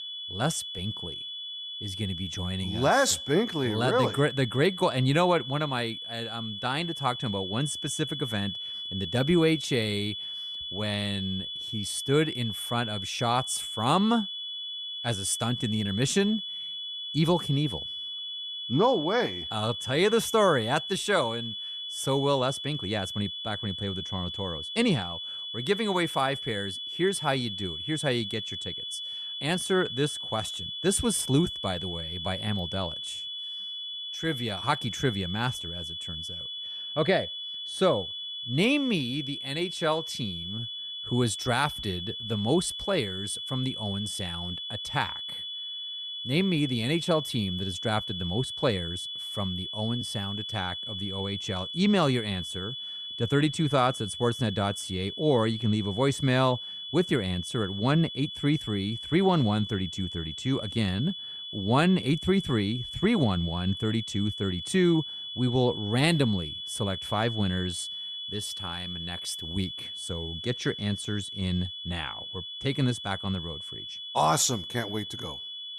Les Binkley is going to be joining Les us. Les Binkley, Le, really? The, the great goal, and you know what? One of my—I'm dying to talk to him about one specific event in the WHA when he stood in front of shots from as a stunt in the intermission. Evil can No way! I'll tell you the story at the show and. So will Les Binkley. Yeah, it's when he back when he played with the Toronto Toros. Anyhow, we're giving away five pairs. Here's how you do it. Here's how you get your tickets. Answer this question. This was Sleuth, by the way, by Amil Delich. Trivia, hockey trivia master, as it turns out. Okay, so name me the NHL team who has drafted the most players from the Owen Sound Attack. Name me the NHL team that has drafted the most players from the Owen Sound attack of the OHL. Email your answer to 32thoughts at sportsnet.ca, or you can leave a voicemail with your answer at 1 833 311 3232. Again, 1 833 311 3232. We will randomly select five winners this time next week. So get your answers in now. We're taking this back on the road for each. Awesome. Can't wait to go.